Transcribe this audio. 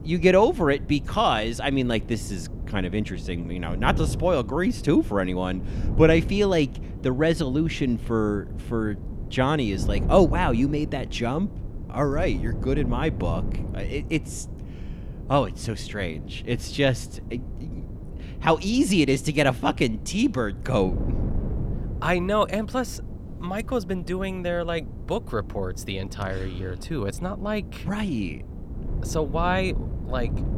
you get over it because I mean like this is kind of interesting you know not to spoil grease too for anyone but i feel like the resolution for for johnny is like oh wow you made that jump all right you're good in my book it, it's oh it's so strange it's just how easy it is to get a fucking t-bird coat i know and plus michael's been doing their like book reports the entire year too it's not like right so why like